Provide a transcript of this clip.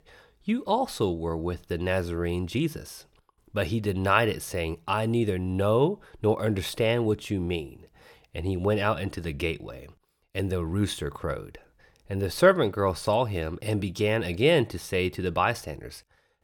You also were with the Nazarene Jesus. But he denied it, saying, I neither know nor understand what you mean. And he went out into the gateway, and the rooster crowed. And the servant girl saw him and began again to say to the bystanders,